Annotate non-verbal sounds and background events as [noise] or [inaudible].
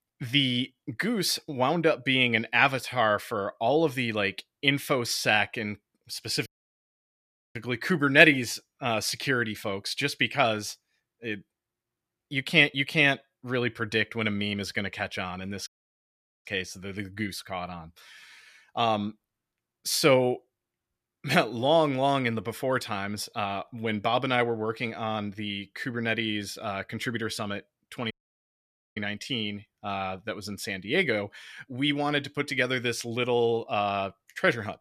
the goose wound up being an avatar for all of the like infosec and specifically Kubernetes uh, security folks, just because it, you can't, you can't really predict when a meme is going to catch on in this case, the, the goose caught on. Um, so [laughs] long, long in the before times uh, when Bob and I were working on the Kubernetes uh, contributor summit, 2019, uh, that was in San Diego, we wanted to put together this little uh, treasure hunt